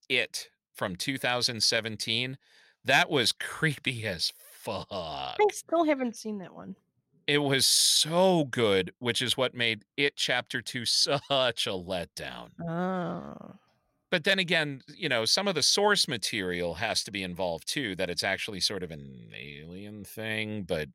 it from 2017, that was creepy as fuck. I still haven't seen that one it was so good which is what made it chapter two such a letdown oh. but then again you know some of the source material has to be involved too that it's actually sort of an alien thing but